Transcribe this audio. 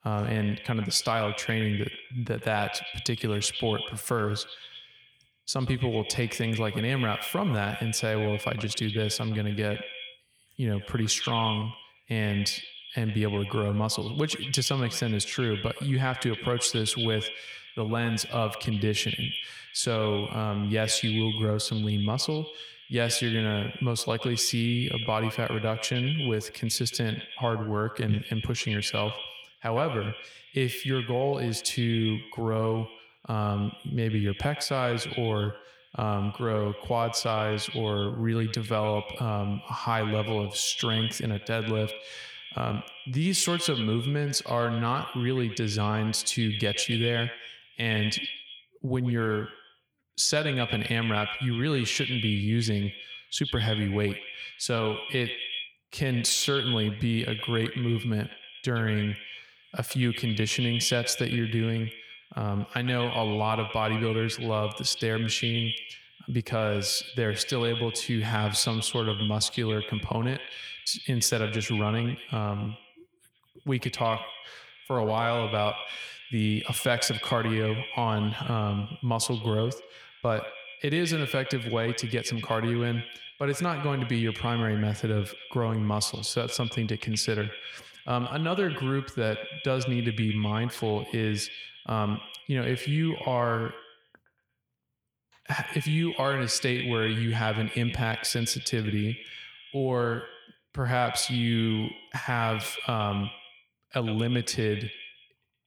and kind of the style of training that that that particular sport prefers. Some people will take things like an AMRAP from that and say, "Well, if I just do this, I'm going to get, you know, pretty strong." and and be able to grow muscles, which to some extent is true, but you have to approach this with the lens of conditioning. So, um, yes, you will grow some lean muscle. Yes, you're gonna most likely see a body fat reduction with consistent hard work mm-hmm. and, and pushing yourself. However, if your goal is to grow um, maybe your pec size or um, grow quad size or really develop um, a high level of strength in a deadlift, um, these sorts of movements are not really designed to get you there. And when you're setting up an AMRAP, you really shouldn't be using super heavy weight. So it can certainly be a great movement during a few conditioning sets that you're doing. Um, I know a lot of bodybuilders love the stair machine. Because they're still able to have some sort of muscular component t- instead of just running. Um, we could talk for a while about the effects of cardio on um, muscle growth, but it is an effective way to get some cardio in, but it's not going to be your primary method of growing muscle. So that's something to consider. Um, another group that does need to be mindful is, um, you know, if you are. If you are in a state where you have an impact sensitivity, or perhaps you have um, a limited